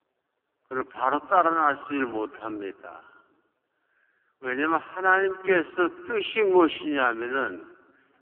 그리고 바로 따라 나시지 못합니다. 왜냐하면 하나님께서 뜻이 무엇이냐 면은